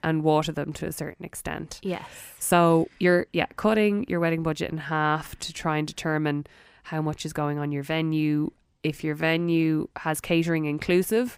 and water them to a certain extent. Yes. So, you're yeah, cutting your wedding budget in half to try and determine how much is going on your venue. If your venue has catering inclusive,